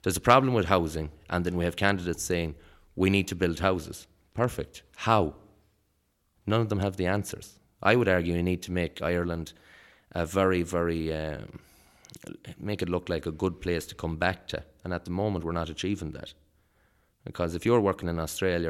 There's a problem with housing, and then we have candidates saying, We need to build houses. Perfect. How? None of them have the answers. I would argue you need to make Ireland a very, very, uh, make it look like a good place to come back to. And at the moment, we're not achieving that. Because if you're working in Australia